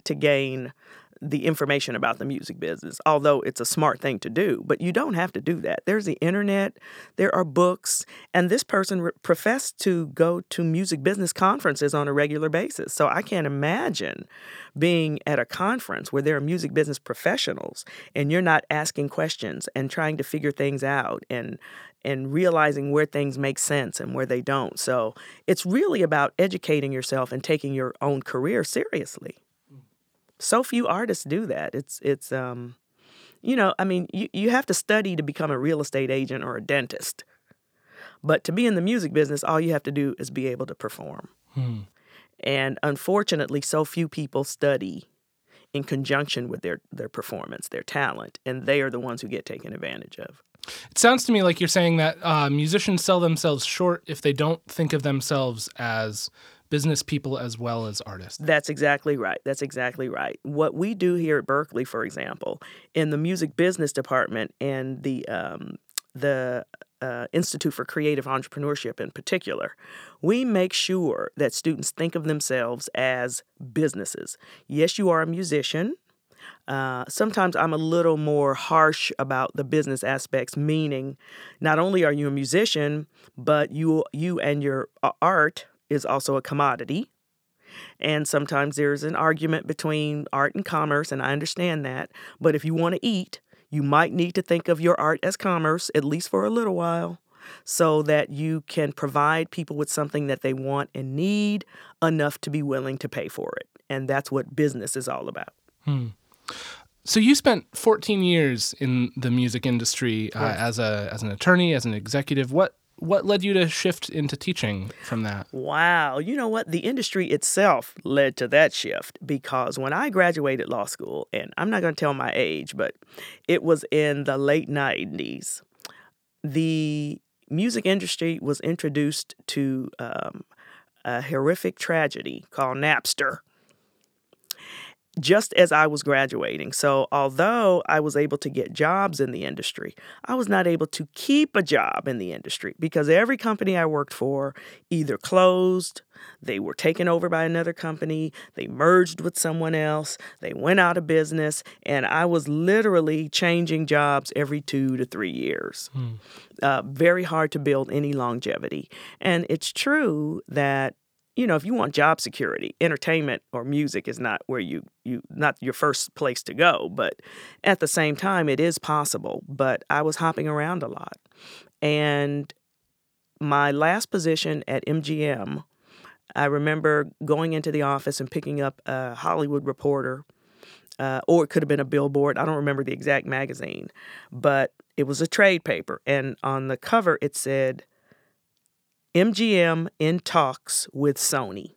to gain. The information about the music business, although it's a smart thing to do, but you don't have to do that. There's the internet, there are books, and this person re- professed to go to music business conferences on a regular basis. So I can't imagine being at a conference where there are music business professionals and you're not asking questions and trying to figure things out and, and realizing where things make sense and where they don't. So it's really about educating yourself and taking your own career seriously so few artists do that it's it's um you know i mean you, you have to study to become a real estate agent or a dentist but to be in the music business all you have to do is be able to perform hmm. and unfortunately so few people study in conjunction with their their performance their talent and they are the ones who get taken advantage of it sounds to me like you're saying that uh, musicians sell themselves short if they don't think of themselves as business people as well as artists that's exactly right that's exactly right what we do here at berkeley for example in the music business department and the um, the uh, institute for creative entrepreneurship in particular we make sure that students think of themselves as businesses yes you are a musician uh, sometimes i'm a little more harsh about the business aspects meaning not only are you a musician but you you and your art is also a commodity and sometimes there's an argument between art and commerce and i understand that but if you want to eat you might need to think of your art as commerce at least for a little while so that you can provide people with something that they want and need enough to be willing to pay for it and that's what business is all about hmm. so you spent 14 years in the music industry uh, as, a, as an attorney as an executive what what led you to shift into teaching from that? Wow. You know what? The industry itself led to that shift because when I graduated law school, and I'm not going to tell my age, but it was in the late 90s, the music industry was introduced to um, a horrific tragedy called Napster. Just as I was graduating. So, although I was able to get jobs in the industry, I was not able to keep a job in the industry because every company I worked for either closed, they were taken over by another company, they merged with someone else, they went out of business, and I was literally changing jobs every two to three years. Mm. Uh, very hard to build any longevity. And it's true that you know if you want job security entertainment or music is not where you you not your first place to go but at the same time it is possible but i was hopping around a lot and my last position at mgm i remember going into the office and picking up a hollywood reporter uh, or it could have been a billboard i don't remember the exact magazine but it was a trade paper and on the cover it said MGM in talks with Sony